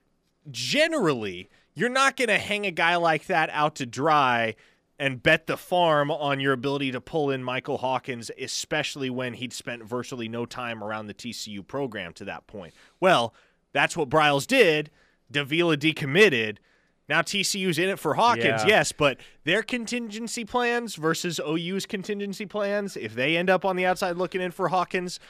generally, you're not going to hang a guy like that out to dry. And bet the farm on your ability to pull in Michael Hawkins, especially when he'd spent virtually no time around the TCU program to that point. Well, that's what Bryles did. Davila decommitted. Now TCU's in it for Hawkins, yeah. yes, but their contingency plans versus OU's contingency plans, if they end up on the outside looking in for Hawkins,